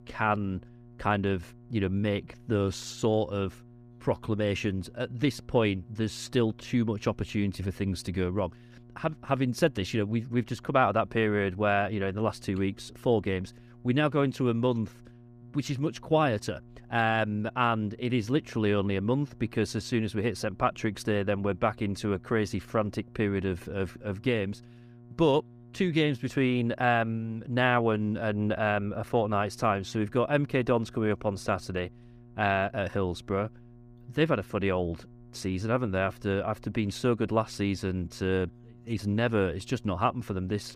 can kind of, you know, make those sort of proclamations. At this point, there's still too much opportunity for things to go wrong. Having said this, you know, we've just come out of that period where, you know, in the last two weeks, four games, we now go into a month which is much quieter. Um, and it is literally only a month because as soon as we hit St. Patrick's Day, then we're back into a crazy, frantic period of, of, of games. But, Two games between um, now and and um, a fortnight's time. So we've got MK Dons coming up on Saturday uh, at Hillsborough. They've had a funny old season, haven't they? After after being so good last season, uh, it's never it's just not happened for them this